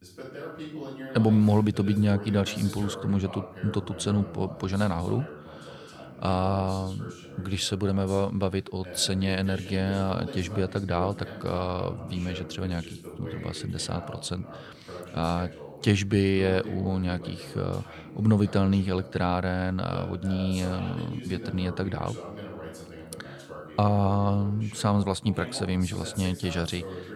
nebo mohl by to být nějaký další impuls k tomu, že to tu cenu po, požené nahoru. Um, když se budeme bavit o ceně energie a těžby a tak dál, tak víme, že třeba nějakých 70 těžby je u nějakých obnovitelných elektráren, vodní, větrný a tak dál. A sám z vlastní praxe vím, že vlastně těžaři